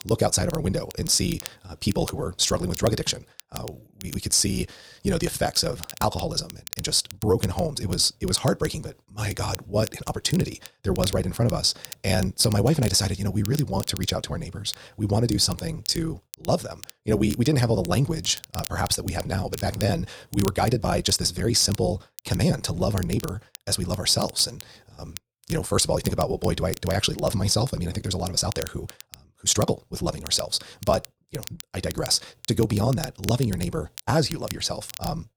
look outside of our window and see uh, people who were struggling with drug addiction uh, we, we could see you know the effects of alcoholism and, and just broken homes it was it was heartbreaking but my god what an opportunity there was right in front of us and so my wife and I decided, you know, we really want to reach out to our neighbors. We want to do something to love them. You know, we we didn't have all the language, uh, perhaps that we have now, but back then we were guided by just this very simple command: to love our neighbor as we love ourselves. And um, you know, first of all, you think about, well, boy, do I do I actually love myself? I mean, I think there's a lot of us out there who. Who struggle with loving ourselves. But, you know, I digress. To go beyond that, loving your neighbor as you love yourself, um,